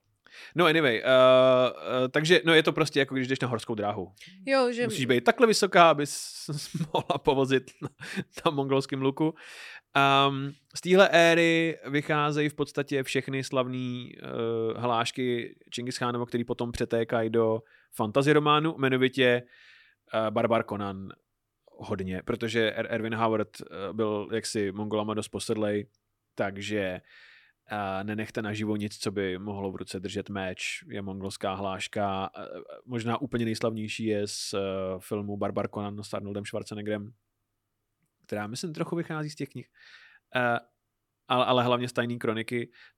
No, anyway, uh, uh, takže no je to prostě jako když jdeš na horskou dráhu. Jo, že... Musíš být takhle vysoká, aby mohla povozit na mongolském luku. Um, z téhle éry vycházejí v podstatě všechny slavné uh, hlášky Khanova, které potom přetékají do fantasy románu, jmenovitě Barbar Conan hodně, protože Erwin Howard byl jaksi mongolama dost posedlej, takže nenechte živo nic, co by mohlo v ruce držet meč, je mongolská hláška. Možná úplně nejslavnější je z filmu Barbar Conan s Arnoldem Schwarzenegrem, která myslím trochu vychází z těch knih. Ale, hlavně z tajný kroniky,